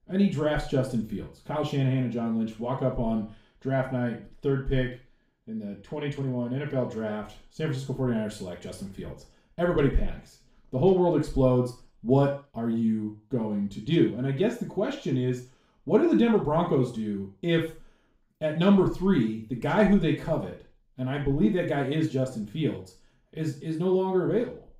and he drafts Justin Fields. Kyle Shanahan and John Lynch walk up on draft night with the third pick. In the 2021 NFL Draft, San Francisco 49ers select Justin Fields. Everybody panics. The whole world explodes. What are you going to do? And I guess the question is, what do the Denver Broncos do if at number three the guy who they covet, and I believe that guy is Justin Fields, is is no longer available?